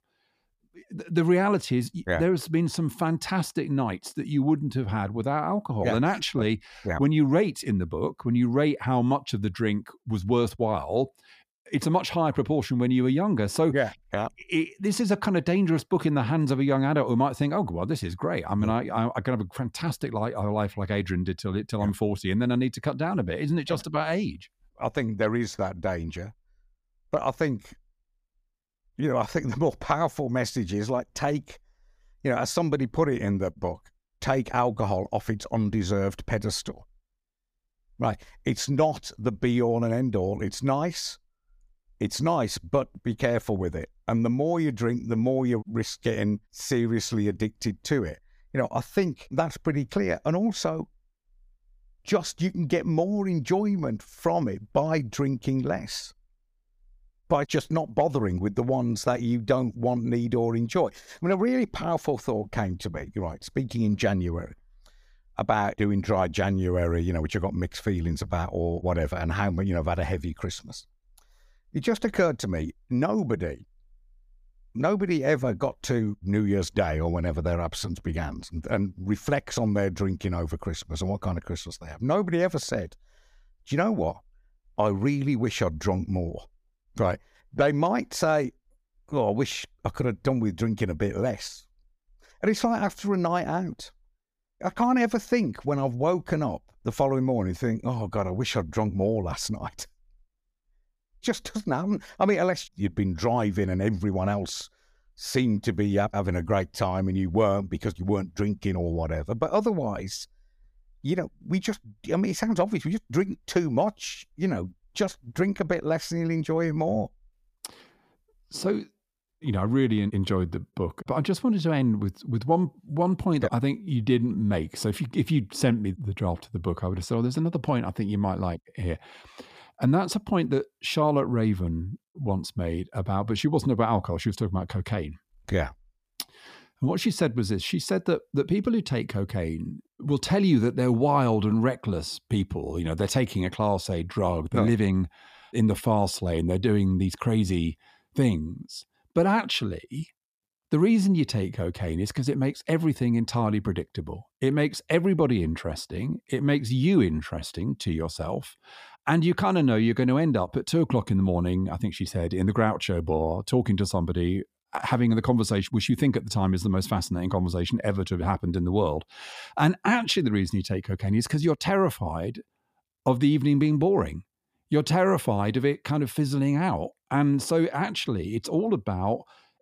the reality is yeah. there has been some fantastic nights that you wouldn't have had without alcohol. Yeah. And actually, yeah. when you rate in the book, when you rate how much of the drink was worthwhile. It's a much higher proportion when you were younger. So yeah, yeah. It, this is a kind of dangerous book in the hands of a young adult who might think, oh, well, this is great. I mean, yeah. I I can have a fantastic life like Adrian did till, till yeah. I'm 40, and then I need to cut down a bit. Isn't it just about age? I think there is that danger. But I think, you know, I think the more powerful message is like take, you know, as somebody put it in the book, take alcohol off its undeserved pedestal. Right? It's not the be all and end all. It's nice. It's nice, but be careful with it. And the more you drink, the more you risk getting seriously addicted to it. You know, I think that's pretty clear. And also, just you can get more enjoyment from it by drinking less, by just not bothering with the ones that you don't want, need, or enjoy. I mean, a really powerful thought came to me. you right. Speaking in January about doing Dry January, you know, which I've got mixed feelings about, or whatever, and how you know, I've had a heavy Christmas. It just occurred to me nobody, nobody ever got to New Year's Day or whenever their absence began and, and reflects on their drinking over Christmas and what kind of Christmas they have. Nobody ever said, Do you know what? I really wish I'd drunk more. Right. They might say, Oh, I wish I could have done with drinking a bit less. And it's like after a night out. I can't ever think when I've woken up the following morning, think, Oh, God, I wish I'd drunk more last night. Just doesn't happen. I mean, unless you'd been driving and everyone else seemed to be having a great time and you weren't because you weren't drinking or whatever. But otherwise, you know, we just I mean it sounds obvious. We just drink too much, you know, just drink a bit less and you'll enjoy it more. So, you know, I really enjoyed the book. But I just wanted to end with with one, one point that I think you didn't make. So if you if you'd sent me the draft of the book, I would have said, Oh, there's another point I think you might like here. And that's a point that Charlotte Raven once made about, but she wasn't about alcohol, she was talking about cocaine. Yeah. And what she said was this: she said that that people who take cocaine will tell you that they're wild and reckless people. You know, they're taking a class A drug, they're right. living in the fast lane, they're doing these crazy things. But actually. The reason you take cocaine is because it makes everything entirely predictable. It makes everybody interesting. it makes you interesting to yourself, and you kind of know you 're going to end up at two o 'clock in the morning, I think she said in the Groucho bar, talking to somebody, having the conversation which you think at the time is the most fascinating conversation ever to have happened in the world and actually, the reason you take cocaine is because you 're terrified of the evening being boring you 're terrified of it kind of fizzling out, and so actually it 's all about.